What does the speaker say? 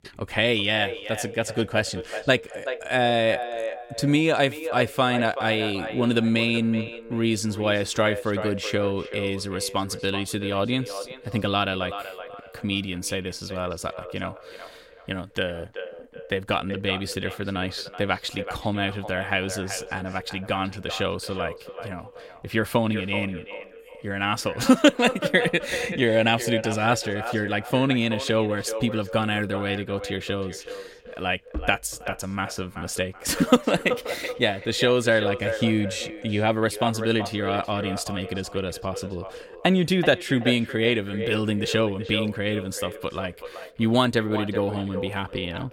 Okay. Yeah. That's a that's a good question. Like, uh, to me, I f- I find I, I one of the main. Reasons why I strive for a good show is a responsibility to the audience. I think a lot of like comedians say this as well as that, like, you know, you know, the they've gotten the babysitter for the night, they've actually come out of their houses and have actually gone to the show. So, like, you know, if you're phoning it in, you're an asshole, like, you're, you're an absolute disaster. If you're like phoning in a show where people have gone out of their way to go to your shows like that's that's a massive mistake so, like yeah the shows are like a huge you have a responsibility to your audience to make it as good as possible and you do that through being creative and building the show and being creative and stuff but like you want everybody to go home and be happy you know